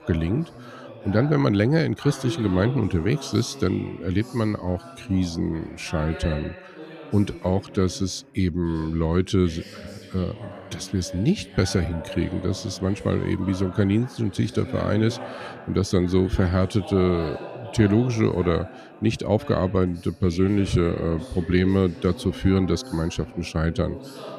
gelingt. Und dann, wenn man länger in christlichen Gemeinden unterwegs ist, dann erlebt man auch Krisenscheitern. Und auch, dass es eben Leute, äh, dass wir es nicht besser hinkriegen, dass es manchmal eben wie so ein Verein ist und dass dann so verhärtete theologische oder nicht aufgearbeitete persönliche äh, Probleme dazu führen, dass Gemeinschaften scheitern.